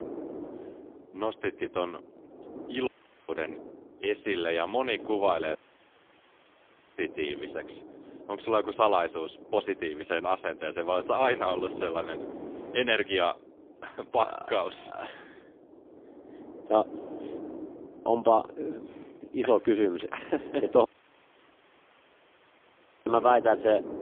Nostitkin ton iloisuuden esille, ja moni kuvailee superpositiiviseksi. Onko sulla joku salaisuus positiiviseen asenteeseen, vai oletko aina ollut sellainen energia pakkaus? No, onpa iso kysymys. Ja tohon kyllä mä väitän, että se